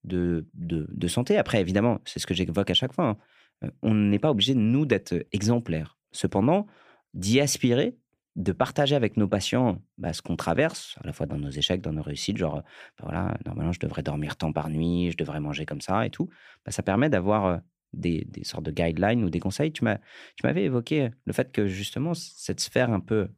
de, de, de santé. Après, évidemment, c'est ce que j'évoque à chaque fois, hein. on n'est pas obligé, nous, d'être exemplaires. Cependant, D'y aspirer, de partager avec nos patients bah, ce qu'on traverse, à la fois dans nos échecs, dans nos réussites, genre, bah, voilà, normalement, je devrais dormir tant par nuit, je devrais manger comme ça et tout, bah, ça permet d'avoir des, des sortes de guidelines ou des conseils. Tu, m'as, tu m'avais évoqué le fait que justement, cette sphère un peu